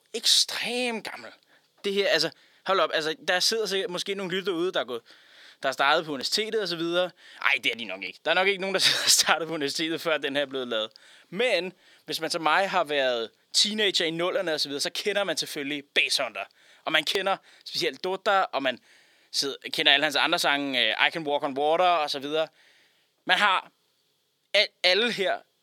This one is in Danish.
ekstrem gammel. Det her, altså, hold op, altså, der sidder sig måske nogle lytter ude, der er gået. Der er startet på universitetet og så videre. Nej, det er de nok ikke. Der er nok ikke nogen, der har startet på universitetet, før den her er blevet lavet. Men hvis man som mig har været teenager i nullerne og så videre, så kender man selvfølgelig base Hunter. Og man kender specielt Dota, og man sidder, kender alle hans andre sange, I Can Walk On Water og så videre. Man har alle her